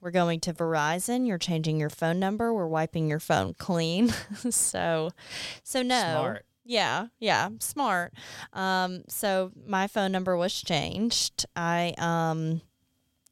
We're going to Verizon. You're changing your phone number. We're wiping your phone clean. so, so no. Smart. Yeah, yeah, smart. Um, so my phone number was changed. I, um,